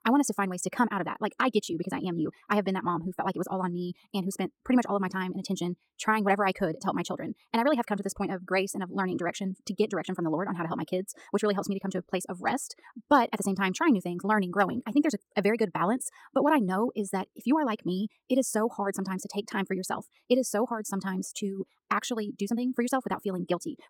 I want us to find ways to come out of that like I get you because I am you I have been that mom who felt like it was all on me and who spent pretty much all of my time and attention Trying whatever I could to help my children. And I really have come to this point of grace and of learning direction to get direction from the Lord on how to help my kids, which really helps me to come to a place of rest. But at the same time, trying new things, learning, growing. I think there's a, a very good balance. But what I know is that if you are like me, it is so hard sometimes to take time for yourself. It is so hard sometimes to. Actually, do something for yourself without feeling guilty,